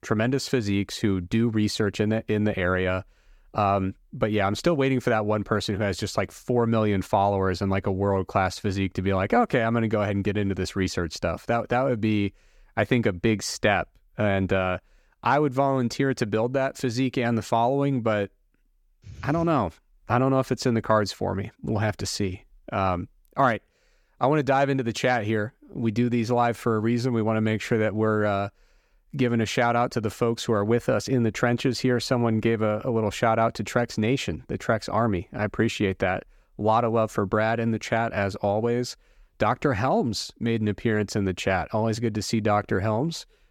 tremendous physiques who do research in the in the area. Um, but yeah, I'm still waiting for that one person who has just like four million followers and like a world class physique to be like, okay, I'm gonna go ahead and get into this research stuff. That that would be I think a big step. And uh I would volunteer to build that physique and the following, but I don't know. I don't know if it's in the cards for me. We'll have to see. Um, all right, I want to dive into the chat here. We do these live for a reason. We want to make sure that we're uh, giving a shout out to the folks who are with us in the trenches here. Someone gave a, a little shout out to Trex Nation, the Trex Army. I appreciate that. A Lot of love for Brad in the chat as always. Doctor Helms made an appearance in the chat. Always good to see Doctor Helms.